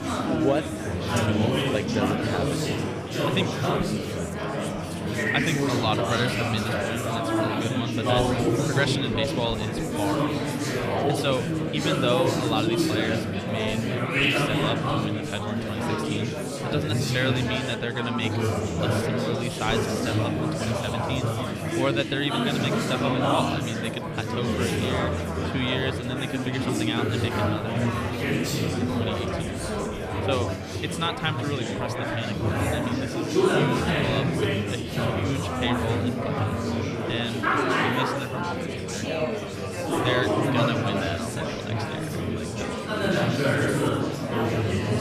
what team like doesn't have any? I think obviously besides the Dodgers and Astros. I think a lot of writers have made this point and it's a really good one, but that progression in baseball is far from linear. And so even though a lot of these players made a big step up to win the title in 2016, that doesn't necessarily mean that they're going to make a similarly sized step up in 2017 or that they're even going to make a step up at all. I mean, they could plateau for a year, two years and then they could figure something out and make another gigantic leap in 2018 or 19. So it's not time to really press the panic button. I mean, this is a huge club with a huge payroll and budget, and a genius in their front office. Like, they're gonna be fine. Yeah. They're gonna win the NL Central next year. Like, don't worry. It's it's cool. Yeah.